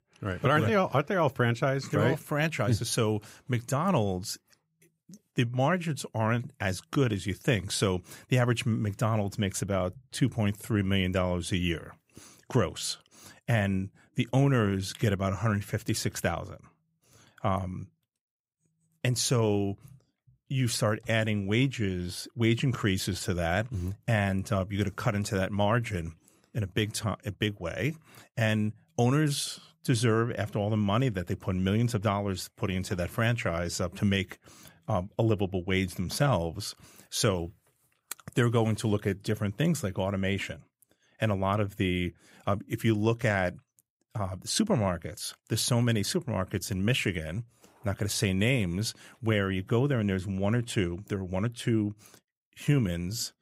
Right. But aren't, right. They, all, aren't they all franchised? They're right? all franchises. so McDonald's, the margins aren't as good as you think. So the average McDonald's makes about $2.3 million a year. Gross. And the owners get about $156,000. Um, and so you start adding wages, wage increases to that. Mm-hmm. And uh, you're going to cut into that margin in a big, to- a big way. And owners deserve, after all the money that they put, millions of dollars putting into that franchise uh, to make um, a livable wage themselves. So they're going to look at different things like automation and a lot of the uh, if you look at uh, the supermarkets there's so many supermarkets in michigan I'm not going to say names where you go there and there's one or two there are one or two humans